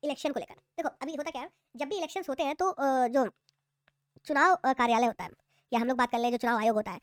election को लेकर देखो अभी होता क्या है जब भी इलेक्शंस होते हैं तो जो चुनाव कार्यालय होता है या हम लोग बात कर ले जो चुनाव आयोग होता है